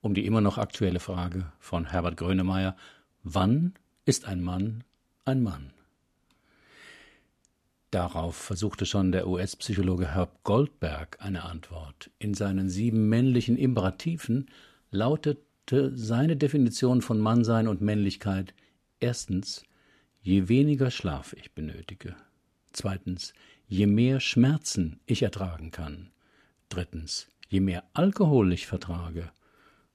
um die immer noch aktuelle Frage von Herbert Grönemeyer: Wann ist ein Mann ein Mann? Darauf versuchte schon der US-Psychologe Herb Goldberg eine Antwort. In seinen sieben männlichen Imperativen lautete seine Definition von Mannsein und Männlichkeit erstens, Je weniger Schlaf ich benötige. Zweitens, je mehr Schmerzen ich ertragen kann. Drittens, je mehr Alkohol ich vertrage.